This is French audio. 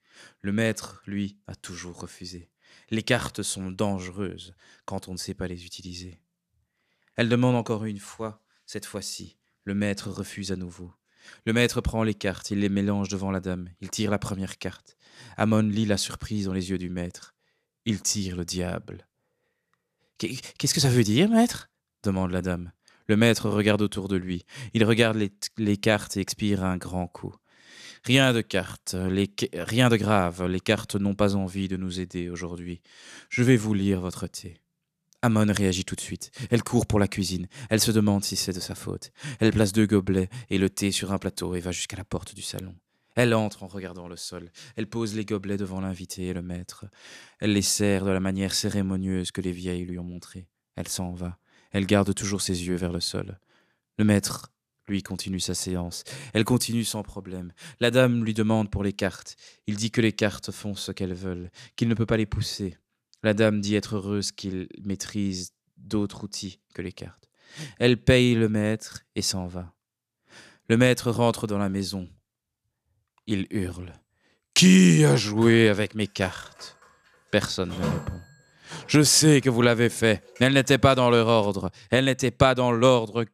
Le maître, lui, a toujours refusé. Les cartes sont dangereuses quand on ne sait pas les utiliser. Elle demande encore une fois, cette fois-ci. Le maître refuse à nouveau. Le maître prend les cartes, il les mélange devant la dame. Il tire la première carte. Amon lit la surprise dans les yeux du maître. Il tire le diable. Qu'est-ce que ça veut dire, maître demande la dame le maître regarde autour de lui il regarde les, t- les cartes et expire un grand coup rien de cartes qu- rien de grave les cartes n'ont pas envie de nous aider aujourd'hui je vais vous lire votre thé amon réagit tout de suite elle court pour la cuisine elle se demande si c'est de sa faute elle place deux gobelets et le thé sur un plateau et va jusqu'à la porte du salon elle entre en regardant le sol elle pose les gobelets devant l'invité et le maître elle les sert de la manière cérémonieuse que les vieilles lui ont montrée elle s'en va elle garde toujours ses yeux vers le sol. Le maître lui continue sa séance. Elle continue sans problème. La dame lui demande pour les cartes. Il dit que les cartes font ce qu'elles veulent, qu'il ne peut pas les pousser. La dame dit être heureuse qu'il maîtrise d'autres outils que les cartes. Elle paye le maître et s'en va. Le maître rentre dans la maison. Il hurle. Qui a joué avec mes cartes Personne ne répond. Je sais que vous l'avez fait. Elle n'était pas dans leur ordre. Elle n'était pas dans l'ordre